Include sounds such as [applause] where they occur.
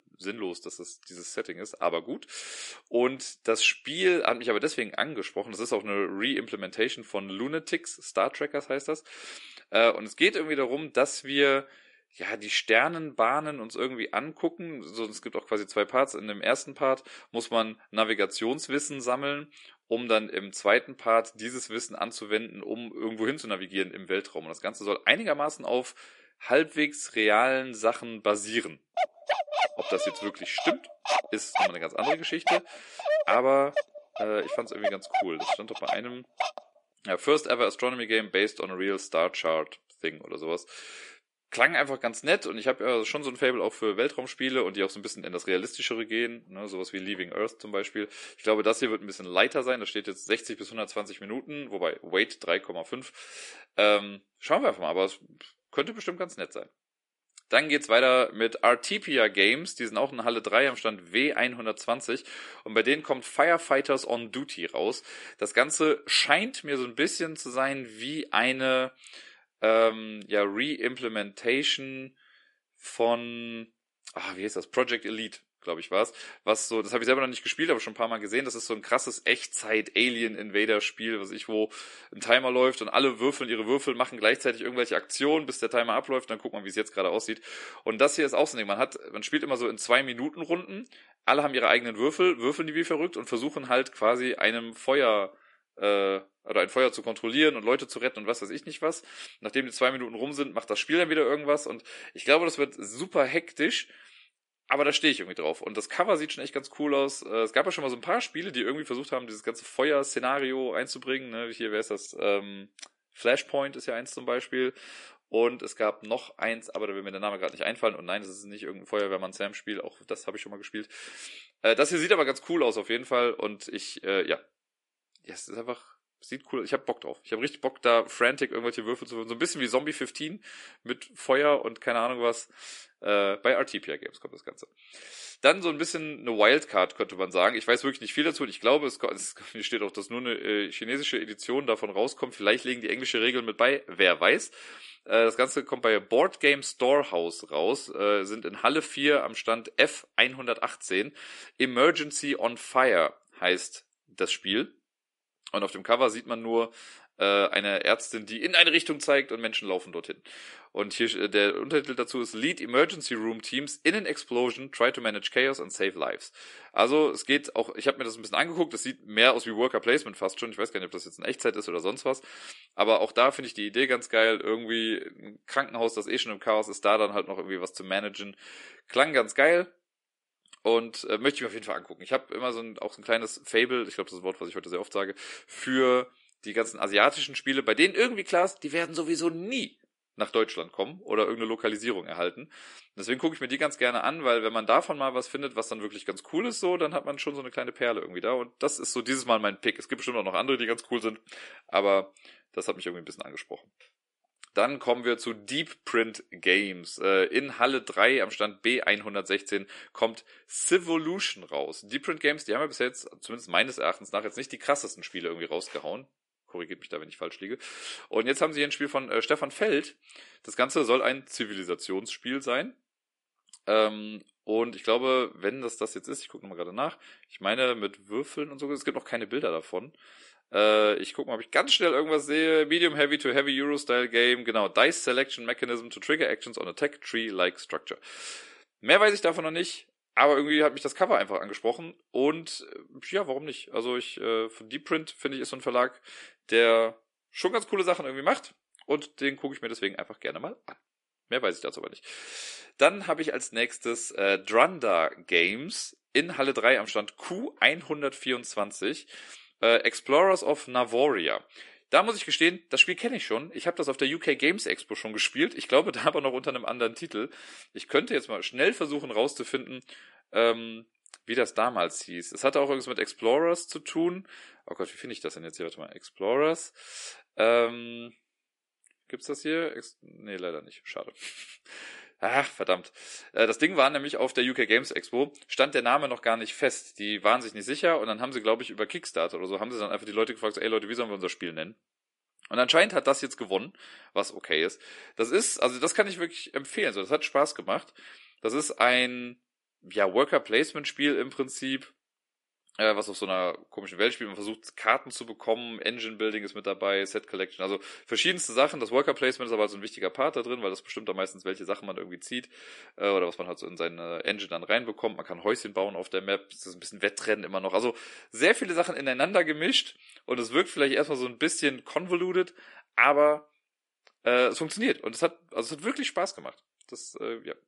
sinnlos, dass das dieses Setting ist. Aber gut. Und das Spiel hat mich aber deswegen angesprochen. Das ist auch eine Reimplementation von Lunatics. Star Trekkers heißt das. Äh, und es geht irgendwie darum, dass wir, ja, die Sternenbahnen uns irgendwie angucken. es so, gibt auch quasi zwei Parts. In dem ersten Part muss man Navigationswissen sammeln. Um dann im zweiten Part dieses Wissen anzuwenden, um irgendwo hin zu navigieren im Weltraum. Und das Ganze soll einigermaßen auf halbwegs realen Sachen basieren. Ob das jetzt wirklich stimmt, ist nochmal eine ganz andere Geschichte. Aber äh, ich fand es irgendwie ganz cool. Das stand doch bei einem äh, First ever astronomy game based on a real Star Chart Thing oder sowas. Klang einfach ganz nett und ich habe ja äh, schon so ein Fable auch für Weltraumspiele und die auch so ein bisschen in das Realistischere gehen. Ne? Sowas wie Leaving Earth zum Beispiel. Ich glaube, das hier wird ein bisschen leichter sein. Da steht jetzt 60 bis 120 Minuten, wobei Wait 3,5. Ähm, schauen wir einfach mal, aber es könnte bestimmt ganz nett sein. Dann geht es weiter mit Artipia Games. Die sind auch in Halle 3 am Stand W120 und bei denen kommt Firefighters on Duty raus. Das Ganze scheint mir so ein bisschen zu sein wie eine. Ähm, ja, re von. Ach, wie hieß das? Project Elite, glaube ich, war es. Was so, das habe ich selber noch nicht gespielt, aber schon ein paar Mal gesehen. Das ist so ein krasses Echtzeit-Alien-Invader-Spiel, was ich, wo ein Timer läuft und alle würfeln ihre Würfel, machen gleichzeitig irgendwelche Aktionen, bis der Timer abläuft. Dann guckt man, wie es jetzt gerade aussieht. Und das hier ist auch so ein Ding. Man hat, man spielt immer so in zwei Minuten Runden. Alle haben ihre eigenen Würfel, würfeln die wie verrückt und versuchen halt quasi einem Feuer, äh, oder ein Feuer zu kontrollieren und Leute zu retten und was weiß ich nicht was. Nachdem die zwei Minuten rum sind, macht das Spiel dann wieder irgendwas. Und ich glaube, das wird super hektisch. Aber da stehe ich irgendwie drauf. Und das Cover sieht schon echt ganz cool aus. Es gab ja schon mal so ein paar Spiele, die irgendwie versucht haben, dieses ganze Feuer Szenario einzubringen. Hier wäre es das. Flashpoint ist ja eins zum Beispiel. Und es gab noch eins, aber da will mir der Name gerade nicht einfallen. Und nein, das ist nicht irgendein man sam spiel Auch das habe ich schon mal gespielt. Das hier sieht aber ganz cool aus, auf jeden Fall. Und ich, ja. Ja, es ist einfach. Sieht cool. Aus. Ich hab Bock drauf. Ich habe richtig Bock, da frantic irgendwelche Würfel zu würfeln. So ein bisschen wie Zombie 15 mit Feuer und keine Ahnung was. Äh, bei RTPR Games kommt das Ganze. Dann so ein bisschen eine Wildcard, könnte man sagen. Ich weiß wirklich nicht viel dazu. Und ich glaube, es, es steht auch, dass nur eine äh, chinesische Edition davon rauskommt. Vielleicht legen die englische Regeln mit bei. Wer weiß. Äh, das Ganze kommt bei Board Game Storehouse raus. Äh, sind in Halle 4 am Stand F118. Emergency on Fire heißt das Spiel. Und auf dem Cover sieht man nur äh, eine Ärztin, die in eine Richtung zeigt und Menschen laufen dorthin. Und hier der Untertitel dazu ist Lead Emergency Room Teams in an Explosion, try to manage chaos and save lives. Also es geht auch, ich habe mir das ein bisschen angeguckt, das sieht mehr aus wie Worker Placement fast schon. Ich weiß gar nicht, ob das jetzt in Echtzeit ist oder sonst was. Aber auch da finde ich die Idee ganz geil. Irgendwie ein Krankenhaus, das eh schon im Chaos ist, da dann halt noch irgendwie was zu managen. Klang ganz geil und äh, möchte ich mir auf jeden Fall angucken. Ich habe immer so ein auch so ein kleines Fable, ich glaube das ist ein Wort, was ich heute sehr oft sage, für die ganzen asiatischen Spiele, bei denen irgendwie klar, ist, die werden sowieso nie nach Deutschland kommen oder irgendeine Lokalisierung erhalten. Und deswegen gucke ich mir die ganz gerne an, weil wenn man davon mal was findet, was dann wirklich ganz cool ist so, dann hat man schon so eine kleine Perle irgendwie da und das ist so dieses Mal mein Pick. Es gibt bestimmt auch noch andere, die ganz cool sind, aber das hat mich irgendwie ein bisschen angesprochen. Dann kommen wir zu Deep Print Games. In Halle 3 am Stand B116 kommt Civilization raus. Deep Print Games, die haben ja bis jetzt, zumindest meines Erachtens nach, jetzt nicht die krassesten Spiele irgendwie rausgehauen. Korrigiert mich da, wenn ich falsch liege. Und jetzt haben sie hier ein Spiel von äh, Stefan Feld. Das Ganze soll ein Zivilisationsspiel sein. Ähm, und ich glaube, wenn das das jetzt ist, ich gucke mal gerade nach, ich meine mit Würfeln und so, es gibt noch keine Bilder davon. Ich guck mal, ob ich ganz schnell irgendwas sehe. Medium Heavy to Heavy Euro-Style Game. Genau. Dice Selection Mechanism to Trigger Actions on a Attack Tree-Like Structure. Mehr weiß ich davon noch nicht. Aber irgendwie hat mich das Cover einfach angesprochen. Und ja, warum nicht? Also ich von Deep Print finde ich ist so ein Verlag, der schon ganz coole Sachen irgendwie macht. Und den gucke ich mir deswegen einfach gerne mal an. Mehr weiß ich dazu aber nicht. Dann habe ich als nächstes äh, Drunda Games in Halle 3 am Stand Q124. Uh, Explorers of Navoria. Da muss ich gestehen, das Spiel kenne ich schon. Ich habe das auf der UK Games Expo schon gespielt. Ich glaube, da war noch unter einem anderen Titel. Ich könnte jetzt mal schnell versuchen, rauszufinden, ähm, wie das damals hieß. Es hatte auch irgendwas mit Explorers zu tun. Oh Gott, wie finde ich das denn jetzt hier? Warte mal, Explorers. Ähm, Gibt es das hier? Ex- nee, leider nicht. Schade. [laughs] Ach, verdammt. Das Ding war nämlich auf der UK Games Expo, stand der Name noch gar nicht fest, die waren sich nicht sicher und dann haben sie, glaube ich, über Kickstarter oder so, haben sie dann einfach die Leute gefragt, ey Leute, wie sollen wir unser Spiel nennen? Und anscheinend hat das jetzt gewonnen, was okay ist. Das ist, also das kann ich wirklich empfehlen, So, das hat Spaß gemacht. Das ist ein, ja, Worker-Placement-Spiel im Prinzip. Was auf so einer komischen Welt spielt, man versucht Karten zu bekommen, Engine Building ist mit dabei, Set Collection, also verschiedenste Sachen. Das worker Placement ist aber so also ein wichtiger Part da drin, weil das bestimmt da meistens, welche Sachen man irgendwie zieht, oder was man halt so in seine Engine dann reinbekommt. Man kann Häuschen bauen auf der Map, es ist ein bisschen Wettrennen immer noch. Also sehr viele Sachen ineinander gemischt und es wirkt vielleicht erstmal so ein bisschen convoluted, aber äh, es funktioniert und es hat also hat wirklich Spaß gemacht. Das, äh, ja,